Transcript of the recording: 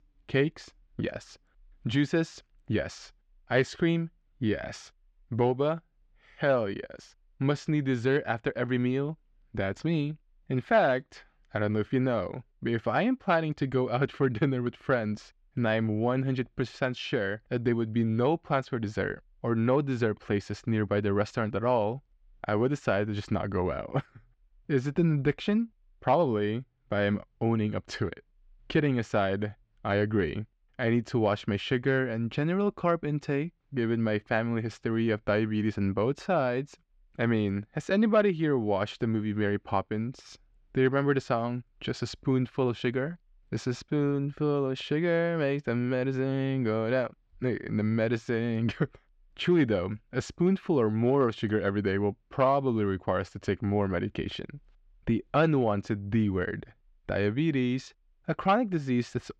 cakes yes juices yes ice cream yes boba hell yes must need dessert after every meal that's me in fact i don't know if you know but if i am planning to go out for dinner with friends and i am 100% sure that there would be no plans for dessert or no dessert places nearby the restaurant at all I would decide to just not go out. Is it an addiction? Probably. But I'm owning up to it. Kidding aside, I agree. I need to watch my sugar and general carb intake, given my family history of diabetes on both sides. I mean, has anybody here watched the movie Mary Poppins? Do you remember the song "Just a Spoonful of Sugar"? This a spoonful of sugar makes the medicine go down. the medicine go. Truly, though, a spoonful or more of sugar every day will probably require us to take more medication. The unwanted D word diabetes, a chronic disease that's